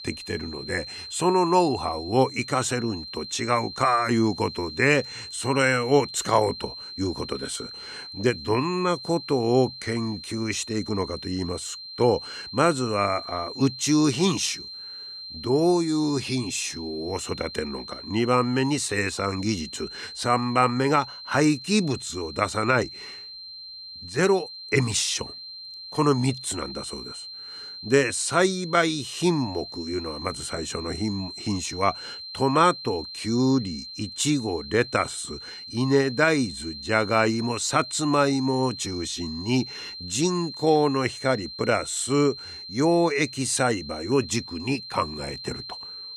てきてるのでそのノウハウを活かせるんと違うかということでそれを使おうということです。でどんなことを研究していくのかといいますか。まずは宇宙品種どういう品種を育てるのか2番目に生産技術3番目が廃棄物を出さないゼロエミッションこの3つなんだそうです。で栽培品目というのはまず最初の品,品種はトマトキュウリいちご、レタス稲大豆ジャガイモさつまいもを中心に人工の光プラス溶液栽培を軸に考えてると